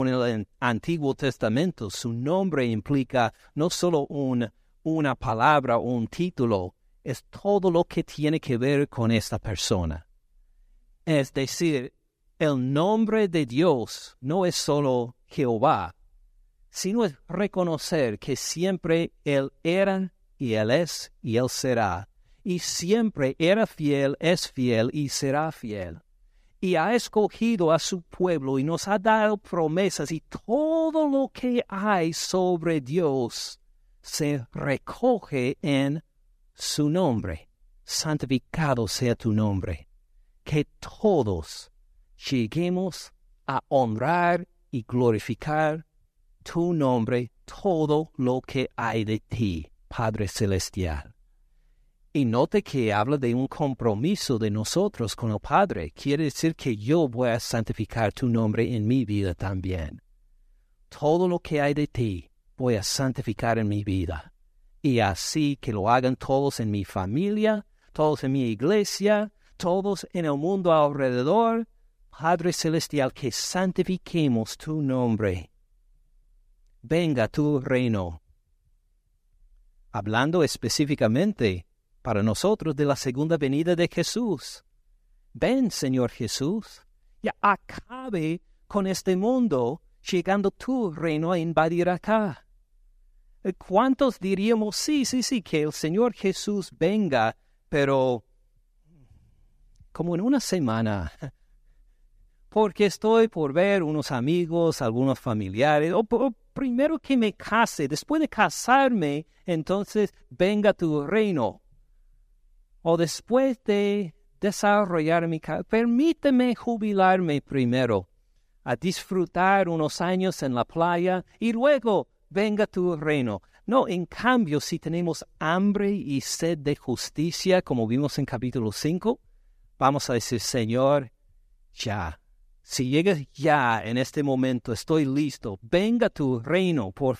en el Antiguo Testamento, su nombre implica no solo un, una palabra o un título, es todo lo que tiene que ver con esta persona. Es decir. El nombre de Dios no es solo Jehová, sino es reconocer que siempre Él era y Él es y Él será, y siempre era fiel, es fiel y será fiel, y ha escogido a su pueblo y nos ha dado promesas y todo lo que hay sobre Dios se recoge en su nombre, santificado sea tu nombre, que todos, Lleguemos a honrar y glorificar tu nombre todo lo que hay de ti, Padre Celestial. Y note que habla de un compromiso de nosotros con el Padre, quiere decir que yo voy a santificar tu nombre en mi vida también. Todo lo que hay de ti voy a santificar en mi vida. Y así que lo hagan todos en mi familia, todos en mi iglesia, todos en el mundo alrededor. Padre Celestial, que santifiquemos tu nombre. Venga tu reino. Hablando específicamente para nosotros de la segunda venida de Jesús. Ven, Señor Jesús, ya acabe con este mundo, llegando tu reino a invadir acá. ¿Cuántos diríamos sí, sí, sí, que el Señor Jesús venga, pero. como en una semana. Porque estoy por ver unos amigos, algunos familiares, o, o primero que me case, después de casarme, entonces venga tu reino. O después de desarrollar mi casa, permíteme jubilarme primero, a disfrutar unos años en la playa, y luego venga tu reino. No, en cambio, si tenemos hambre y sed de justicia, como vimos en capítulo 5, vamos a decir, Señor, ya. Si llegas ya en este momento, estoy listo. Venga tu reino, por